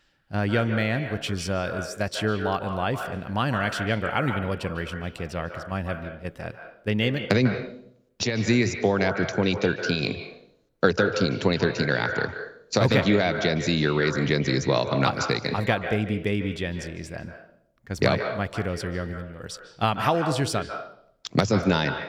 young man, which is uh, is that's your lot in life, and mine are actually younger. I don't even know what generation my kids are because mine haven't even hit that. They name it. I think. Gen Z is born after 2013, or 13, 2013 or after. So I okay. think you have Gen Z. You're raising Gen Z as well, if I'm not I, mistaken. I've got baby, baby Gen Z's then, because my, yep. my kiddos are younger than yours. Um, how old is your son? My son's nine,